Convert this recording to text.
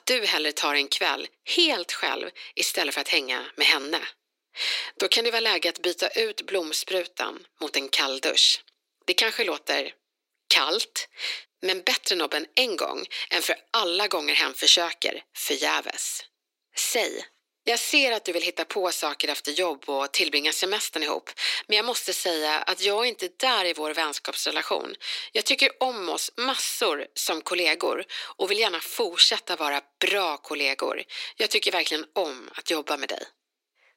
du hellre tar en kväll helt själv istället för att hänga med henne. Då kan det vara läge att byta ut blomsprutan mot en kall dusch. Det kanske låter kallt, men bättre nobben en gång än för alla gånger hen försöker förgäves. Säg. Jag ser att du vill hitta på saker efter jobb och tillbringa semestern ihop. Men jag måste säga att jag är inte där i vår vänskapsrelation. Jag tycker om oss massor som kollegor och vill gärna fortsätta vara bra kollegor. Jag tycker verkligen om att jobba med dig.